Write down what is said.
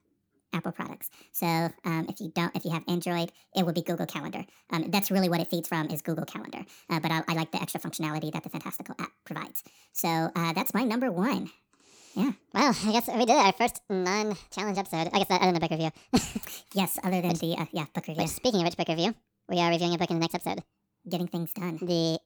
apple products so um, if you don't if you have android it will be google calendar um, that's really what it feeds from is google calendar uh, but I, I like the extra functionality that the fantastical app provides so uh, that's my number one yeah. Well, I guess we did it. Our first non challenge episode. I guess that other than the book review. yes, other than which, the uh, yeah, book review. Which speaking of which book review, we are reviewing a book in the next episode. Getting things done. The